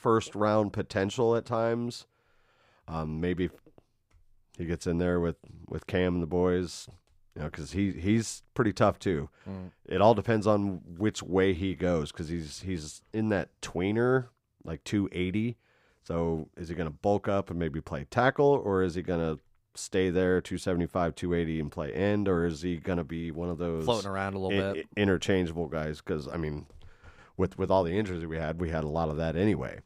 first round potential at times. Um, Maybe he gets in there with with Cam and the boys. You know, cuz he he's pretty tough too mm. it all depends on which way he goes cuz he's he's in that tweener, like 280 so is he going to bulk up and maybe play tackle or is he going to stay there 275 280 and play end or is he going to be one of those floating around a little in, bit interchangeable guys cuz i mean with with all the injuries that we had we had a lot of that anyway